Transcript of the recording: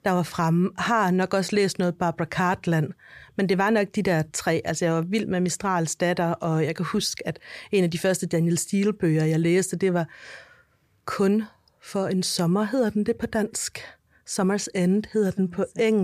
der var fremme. Har nok også læst noget Barbara Cartland, men det var nok de der tre. Altså, jeg var vild med Mistral's datter, og jeg kan huske, at en af de første Daniel Steele-bøger, jeg læste, det var kun for en sommer, hedder den det på dansk? Summer's End hedder den på